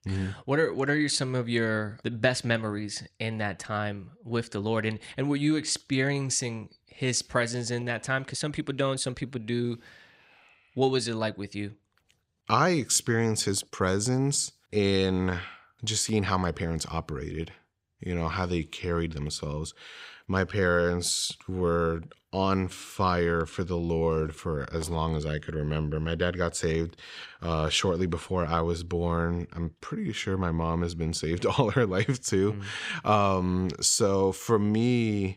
What are what are your, some of your the best memories in that time with the Lord and, and were you experiencing his presence in that time cuz some people don't, some people do. What was it like with you? I experienced his presence in just seeing how my parents operated. You know how they carried themselves. My parents were on fire for the Lord for as long as I could remember. My dad got saved uh, shortly before I was born. I'm pretty sure my mom has been saved all her life too. Um, so for me,